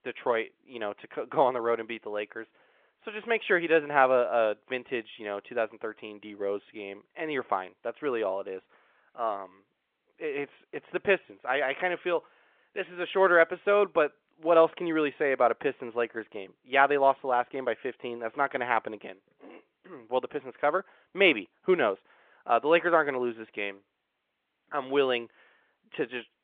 Detroit, you know, to c- go on the road and beat the Lakers. So just make sure he doesn't have a, a vintage, you know, 2013 D Rose game, and you're fine. That's really all it is. Um, it, it's it's the Pistons. I I kind of feel this is a shorter episode, but what else can you really say about a Pistons Lakers game? Yeah, they lost the last game by 15. That's not going to happen again. will the Pistons cover? Maybe. Who knows? Uh, the Lakers aren't going to lose this game. I'm willing to